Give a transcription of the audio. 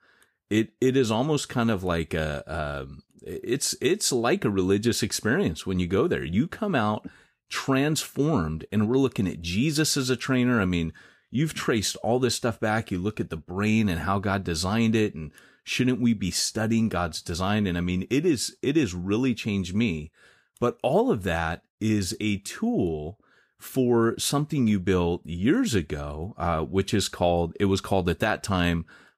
It it is almost kind of like a, a it's it's like a religious experience when you go there. You come out transformed, and we're looking at Jesus as a trainer. I mean. You've traced all this stuff back. You look at the brain and how God designed it. And shouldn't we be studying God's design? And I mean, it is, it is really changed me, but all of that is a tool for something you built years ago, uh, which is called, it was called at that time,